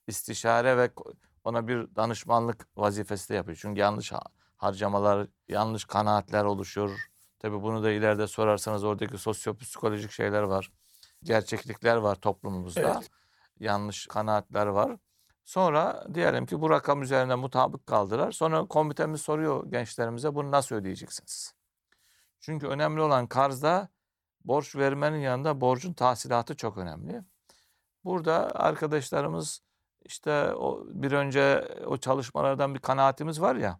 istişare ve ona bir danışmanlık vazifesi de yapıyor. Çünkü yanlış harcamalar, yanlış kanaatler oluşuyor. Tabii bunu da ileride sorarsanız oradaki sosyopsikolojik şeyler var. Gerçeklikler var toplumumuzda. Evet. Yanlış kanaatler var. Sonra diyelim ki bu rakam üzerine mutabık kaldılar. Sonra komitemiz soruyor gençlerimize bunu nasıl ödeyeceksiniz? Çünkü önemli olan karzda borç vermenin yanında borcun tahsilatı çok önemli. Burada arkadaşlarımız işte o, bir önce o çalışmalardan bir kanaatimiz var ya